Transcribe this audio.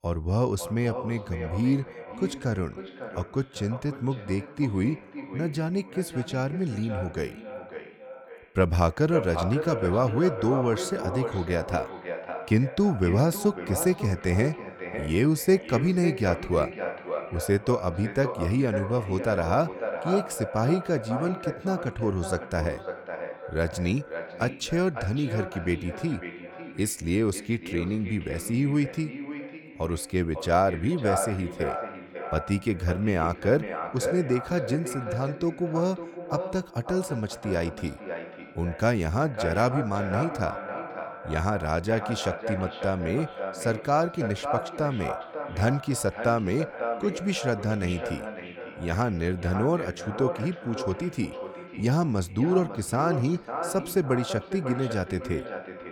और वह उसमें अपने गंभीर कुछ करुण और कुछ चिंतित मुख देखती हुई न जाने किस विचार में लीन हो गई प्रभाकर और रजनी का विवाह हुए दो वर्ष से अधिक हो गया था किंतु विवाह सुख किसे कहते हैं ये उसे कभी नहीं ज्ञात हुआ उसे तो अभी तक यही अनुभव होता रहा कि एक सिपाही का जीवन कितना कठोर हो सकता है रजनी अच्छे और धनी घर की बेटी थी इसलिए उसकी ट्रेनिंग भी वैसी ही हुई थी और उसके विचार भी वैसे ही थे पति के घर में आकर उसने देखा जिन सिद्धांतों को वह अब तक अटल समझती आई थी उनका यहाँ जरा भी मान नहीं था यहाँ राजा की शक्तिमत्ता में सरकार की निष्पक्षता में धन की सत्ता में कुछ भी श्रद्धा नहीं थी यहाँ निर्धनों और अछूतों की ही पूछ होती थी यहां मजदूर और किसान ही सबसे बड़ी शक्ति गिने जाते थे